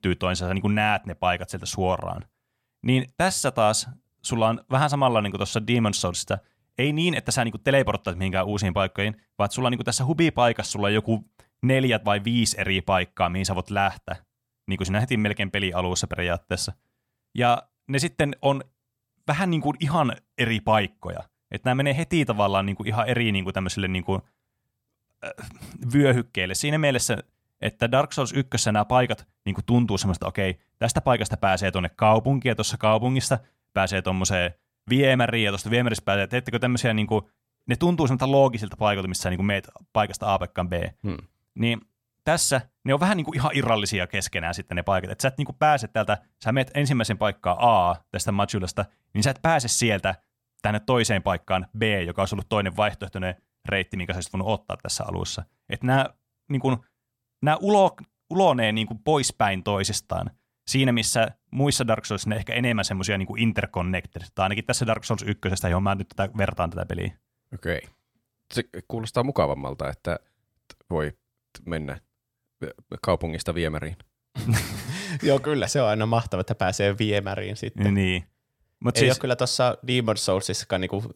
toinsa, sä niin kuin näet ne paikat sieltä suoraan. Niin tässä taas sulla on vähän samalla niinku kuin tuossa Demon's Soulsista, ei niin, että sä niinku teleporttaat mihinkään uusiin paikkoihin, vaan että sulla on niin tässä tässä hubipaikassa, sulla on joku neljä vai viisi eri paikkaa, mihin sä voit lähteä, niin kuin sinä heti melkein peli periaatteessa. Ja ne sitten on vähän niinku ihan eri paikkoja. Että nämä menee heti tavallaan niinku ihan eri niinku tämmöisille niinku äh, vyöhykkeelle. Siinä mielessä, että Dark Souls 1 nämä paikat niinku tuntuu semmoista, okei, okay, tästä paikasta pääsee tuonne kaupunkiin ja tuossa kaupungissa pääsee tuommoiseen viemäriin, ja tuosta viemäriin pääsee, että niin kuin, ne tuntuu siltä loogisilta paikoilta, missä niin meet paikasta A paikkaan B. Hmm. Niin tässä ne on vähän niin kuin ihan irrallisia keskenään sitten ne paikat, että sä et niin kuin pääse täältä, sä meet ensimmäiseen paikkaan A tästä Majulasta, niin sä et pääse sieltä tänne toiseen paikkaan B, joka on ollut toinen vaihtoehtoinen reitti, minkä sä olisit voinut ottaa tässä alussa. Että nämä, niin kuin, nämä ulo, ulonee niin kuin poispäin toisestaan siinä, missä muissa Dark Souls on ehkä enemmän semmoisia niinku tai ainakin tässä Dark Souls 1, johon mä nyt tätä, vertaan tätä peliä. Okei. Se kuulostaa mukavammalta, että voi mennä kaupungista viemäriin. joo, kyllä, se on aina mahtavaa, että pääsee viemäriin sitten. Niin. niin. Mut ei siis... ole kyllä tuossa Demon's Soulsissa niinku